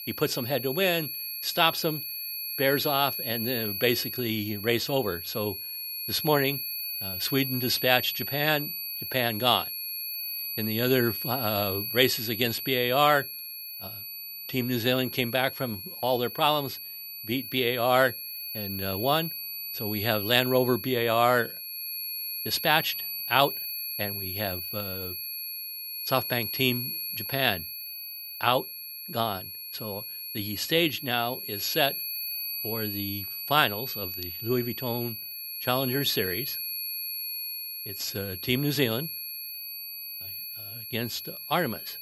He puts them head to wind, stops them, bears off, and then basically race over. So this morning, uh, Sweden dispatched Japan, Japan gone. In the other uh, races against BAR, uh, Team New Zealand came back from all their problems, beat BAR, and uh, won. So we have Land Rover BAR dispatched out, and we have uh, SoftBank Team Japan out, gone. So the stage now is set for the finals of the Louis Vuitton Challenger Series. It's uh, Team New Zealand. Against Artemis.